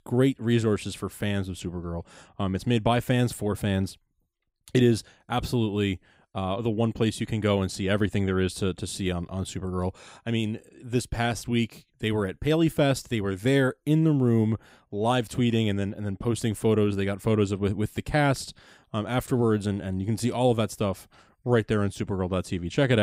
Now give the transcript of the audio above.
great resources for fans of Supergirl. Um, it's made by fans for fans. It is absolutely... Uh, the one place you can go and see everything there is to to see on, on Supergirl. I mean, this past week they were at Paley Fest. They were there in the room, live tweeting, and then and then posting photos. They got photos of with, with the cast um, afterwards, and and you can see all of that stuff right there on Supergirl.TV. Check it